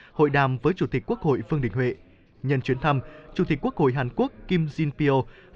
hội đàm với Chủ tịch Quốc hội Vương Đình Huệ Nhân chuyến thăm, Chủ tịch Quốc hội Hàn Quốc Kim Jin-pyo,